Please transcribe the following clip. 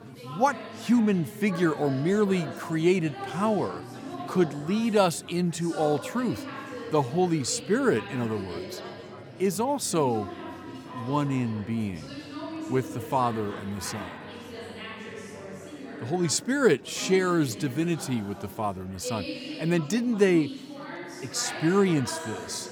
What human figure or merely created power could lead us into all truth? The Holy Spirit, in other words, is also one in being with the Father and the Son. The Holy Spirit shares divinity with the Father and the Son. And then didn't they experience this